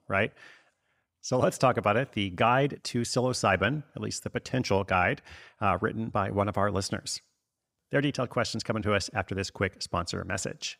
right? So, let's talk about it. The guide to psilocybin, at least the potential guide, uh, written by one of our listeners. There are detailed questions coming to us after this quick sponsor message.